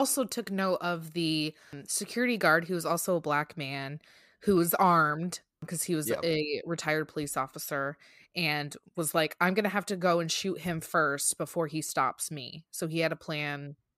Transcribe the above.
took note of the security guard, who was also a black man who was armed. Because he was yep. a retired police officer and was like, I'm going to have to go and shoot him first before he stops me. So he had a plan